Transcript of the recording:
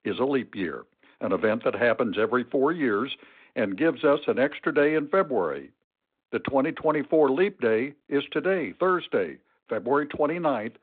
is a leap year, an event that happens every four years and gives us an extra day in February. The 2024 Leap Day is today, Thursday, February 29th,